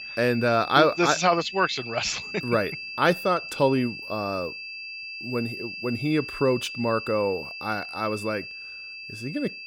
And uh, I, this is I, how this works in wrestling, right? I thought Tully uh, when he, when he approached Marco, I, I was like, "Is he going to